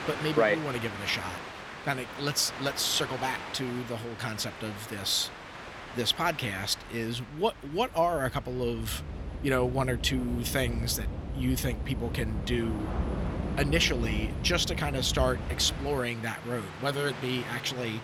but maybe you right. want to give it a shot kind of let's let's circle back to the whole concept of this this podcast is what what are a couple of you know one or two things that you think people can do initially just to kind of start exploring that road whether it be actually